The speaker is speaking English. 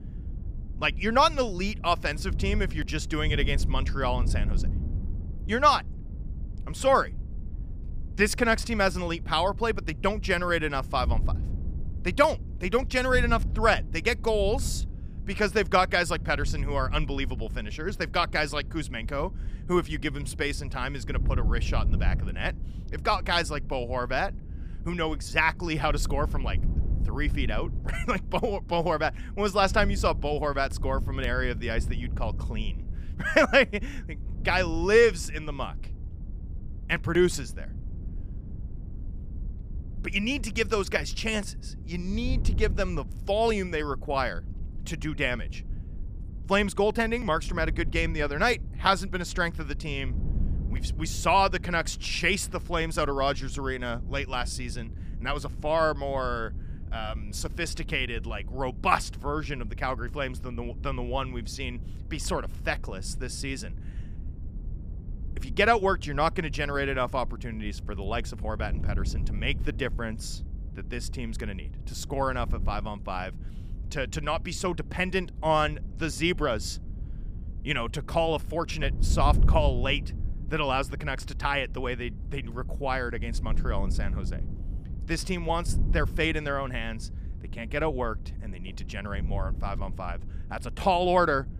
Like, you're not an elite offensive team if you're just doing it against Montreal and San Jose. You're not. I'm sorry. This Canucks team has an elite power play, but they don't generate enough five on five. They don't. They don't generate enough threat. They get goals because they've got guys like Pedersen who are unbelievable finishers. They've got guys like Kuzmenko, who, if you give him space and time, is going to put a wrist shot in the back of the net. They've got guys like Bo Horvat who know exactly how to score from like three feet out. Like Bo Horvat. When was the last time you saw Bo Horvat score from an area of the ice that you'd call clean? The guy lives in the muck and produces there. But you need to give those guys chances. You need to give them the volume they require to do damage. Flames goaltending. Markstrom had a good game the other night. Hasn't been a strength of the team. We've we saw the Canucks chase the Flames out of Rogers Arena late last season, and that was a far more um, sophisticated, like robust version of the Calgary Flames than the than the one we've seen be sort of feckless this season if you get outworked you're not going to generate enough opportunities for the likes of horbat and pedersen to make the difference that this team's going to need to score enough at five on five to, to not be so dependent on the zebras you know to call a fortunate soft call late that allows the canucks to tie it the way they required against montreal and san jose this team wants their fate in their own hands they can't get outworked and they need to generate more at five on five that's a tall order